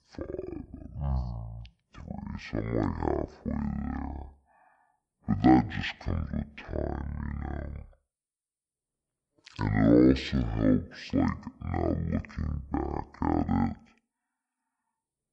five out of mm-hmm. three, so I'm like halfway there. But that just comes with time, you know. And it also helps, like now looking back at it,